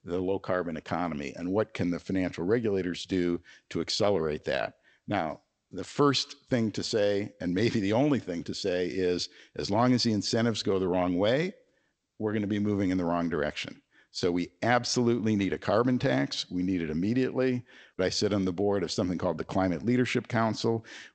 the low carbon economy and what can the financial regulators do to accelerate that. Now, the first thing to say, and maybe the only thing to say, is as long as the incentives go the wrong way, we're going to be moving in the wrong direction. So, we absolutely need a carbon tax, we need it immediately. But I sit on the board of something called the Climate Leadership Council.